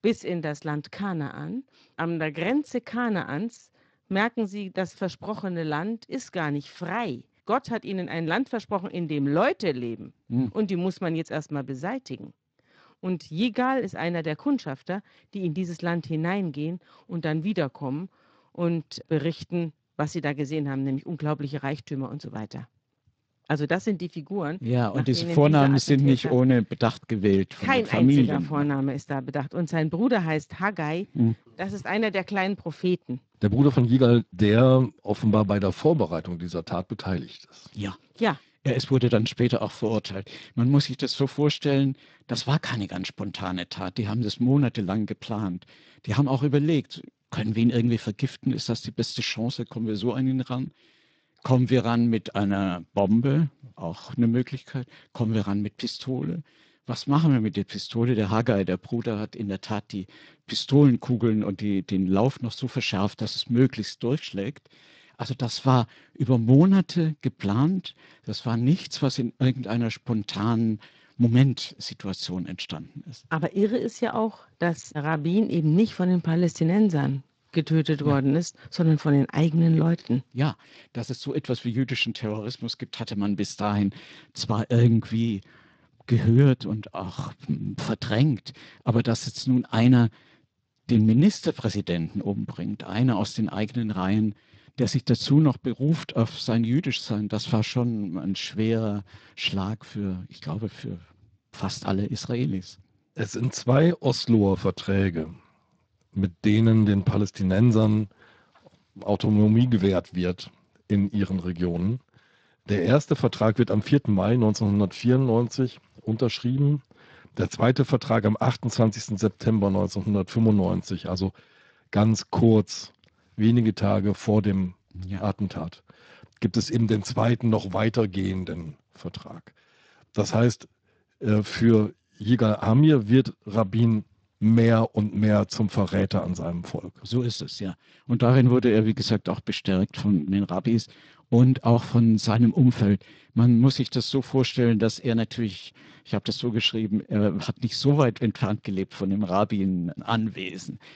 bis in das Land Kanaan. An der Grenze Kanaans merken sie, das versprochene Land ist gar nicht frei. Gott hat ihnen ein Land versprochen, in dem Leute leben. Und die muss man jetzt erstmal beseitigen. Und jegal ist einer der Kundschafter, die in dieses Land hineingehen und dann wiederkommen und berichten, was sie da gesehen haben, nämlich unglaubliche Reichtümer und so weiter. Also das sind die Figuren. Ja, und diese Ihnen Vornamen sind nicht ohne Bedacht gewählt von kein den Familien. Kein einziger ne? Vorname ist da bedacht. Und sein Bruder heißt Haggai, hm. das ist einer der kleinen Propheten. Der Bruder von Gigal, der offenbar bei der Vorbereitung dieser Tat beteiligt ist. Ja. Ja. ja, es wurde dann später auch verurteilt. Man muss sich das so vorstellen, das war keine ganz spontane Tat, die haben das monatelang geplant. Die haben auch überlegt, können wir ihn irgendwie vergiften, ist das die beste Chance, kommen wir so an ihn ran? Kommen wir ran mit einer Bombe, auch eine Möglichkeit. Kommen wir ran mit Pistole. Was machen wir mit der Pistole? Der Haggai, der Bruder, hat in der Tat die Pistolenkugeln und die, den Lauf noch so verschärft, dass es möglichst durchschlägt. Also, das war über Monate geplant. Das war nichts, was in irgendeiner spontanen Momentsituation entstanden ist. Aber irre ist ja auch, dass Rabin eben nicht von den Palästinensern getötet ja. worden ist, sondern von den eigenen Leuten. Ja, dass es so etwas wie jüdischen Terrorismus gibt, hatte man bis dahin zwar irgendwie gehört und auch verdrängt, aber dass jetzt nun einer den Ministerpräsidenten umbringt, einer aus den eigenen Reihen, der sich dazu noch beruft auf sein Jüdischsein, das war schon ein schwerer Schlag für, ich glaube, für fast alle Israelis. Es sind zwei Osloer Verträge mit denen den Palästinensern Autonomie gewährt wird in ihren Regionen. Der erste Vertrag wird am 4. Mai 1994 unterschrieben. Der zweite Vertrag am 28. September 1995. Also ganz kurz, wenige Tage vor dem ja. Attentat gibt es eben den zweiten noch weitergehenden Vertrag. Das heißt, für Yigal Amir wird Rabin mehr und mehr zum Verräter an seinem Volk. So ist es, ja. Und darin wurde er, wie gesagt, auch bestärkt von den Rabbis und auch von seinem Umfeld. Man muss sich das so vorstellen, dass er natürlich, ich habe das so geschrieben, er hat nicht so weit entfernt gelebt von dem Rabbin Anwesen,